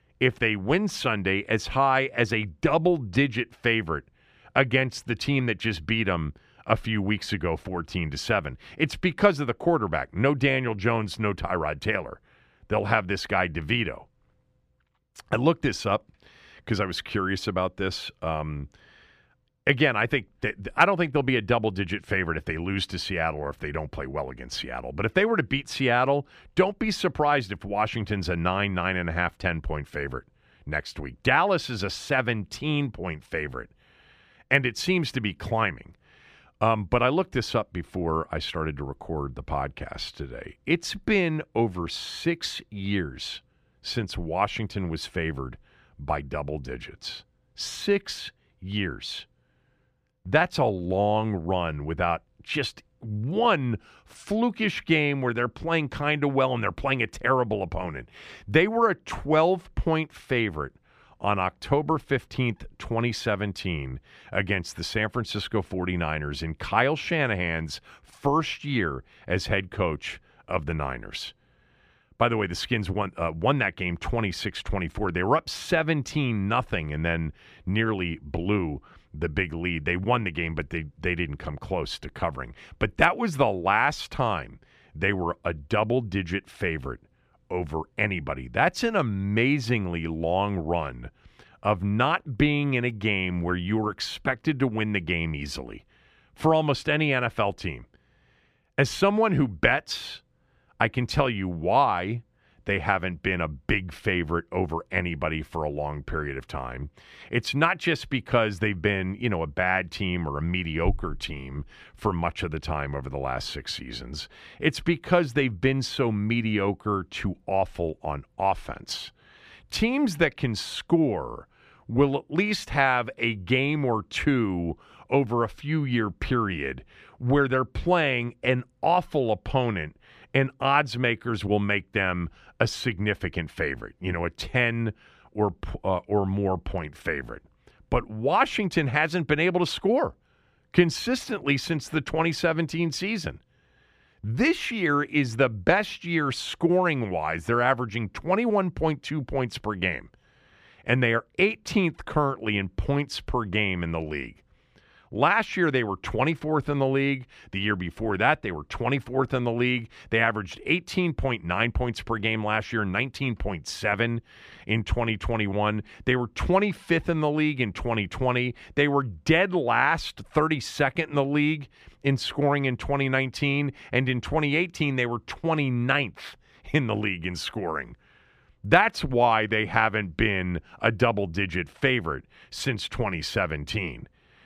if they win Sunday as high as a double-digit favorite against the team that just beat them a few weeks ago 14 to 7. It's because of the quarterback. No Daniel Jones, no Tyrod Taylor. They'll have this guy Devito. I looked this up because I was curious about this. Um, again, I think that, I don't think they'll be a double-digit favorite if they lose to Seattle or if they don't play well against Seattle. But if they were to beat Seattle, don't be surprised if Washington's a nine, nine and a half, 10 half, ten-point favorite next week. Dallas is a seventeen-point favorite, and it seems to be climbing. Um, but I looked this up before I started to record the podcast today. It's been over six years since Washington was favored by double digits. Six years. That's a long run without just one flukish game where they're playing kind of well and they're playing a terrible opponent. They were a 12 point favorite. On October 15th, 2017, against the San Francisco 49ers in Kyle Shanahan's first year as head coach of the Niners. By the way, the Skins won, uh, won that game 26 24. They were up 17 nothing, and then nearly blew the big lead. They won the game, but they, they didn't come close to covering. But that was the last time they were a double digit favorite. Over anybody. That's an amazingly long run of not being in a game where you were expected to win the game easily for almost any NFL team. As someone who bets, I can tell you why they haven't been a big favorite over anybody for a long period of time. It's not just because they've been, you know, a bad team or a mediocre team for much of the time over the last 6 seasons. It's because they've been so mediocre to awful on offense. Teams that can score will at least have a game or two over a few year period where they're playing an awful opponent. And odds makers will make them a significant favorite, you know, a 10 or, uh, or more point favorite. But Washington hasn't been able to score consistently since the 2017 season. This year is the best year scoring wise. They're averaging 21.2 points per game, and they are 18th currently in points per game in the league. Last year, they were 24th in the league. The year before that, they were 24th in the league. They averaged 18.9 points per game last year, 19.7 in 2021. They were 25th in the league in 2020. They were dead last, 32nd in the league in scoring in 2019. And in 2018, they were 29th in the league in scoring. That's why they haven't been a double digit favorite since 2017.